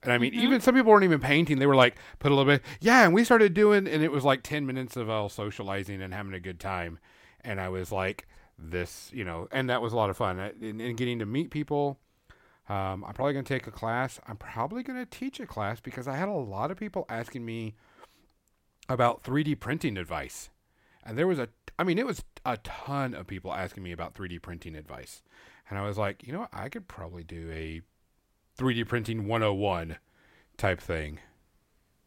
And I mean, mm-hmm. even some people weren't even painting. They were like, put a little bit, yeah. And we started doing, and it was like 10 minutes of all uh, socializing and having a good time. And I was like, this, you know, and that was a lot of fun in getting to meet people. Um, I'm probably going to take a class. I'm probably going to teach a class because I had a lot of people asking me about 3D printing advice. And there was a, i mean it was a ton of people asking me about 3d printing advice and i was like you know what? i could probably do a 3d printing 101 type thing